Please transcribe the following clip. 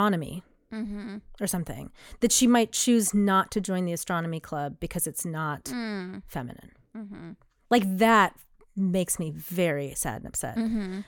Mm-hmm. or something that she might choose not to join the astronomy club because it's not mm. feminine mm-hmm. like that makes me very sad and upset